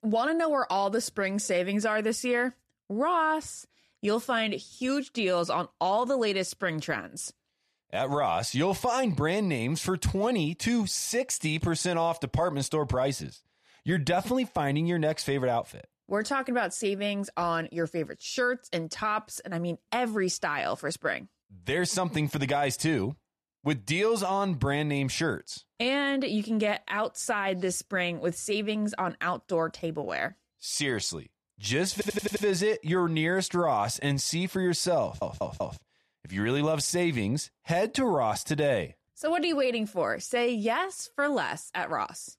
Want to know where all the spring savings are this year? Ross, you'll find huge deals on all the latest spring trends. At Ross, you'll find brand names for 20 to 60 percent off department store prices. You're definitely finding your next favorite outfit. We're talking about savings on your favorite shirts and tops, and I mean every style for spring. There's something for the guys too, with deals on brand name shirts. And you can get outside this spring with savings on outdoor tableware. Seriously, just visit your nearest Ross and see for yourself. If you really love savings, head to Ross today. So, what are you waiting for? Say yes for less at Ross.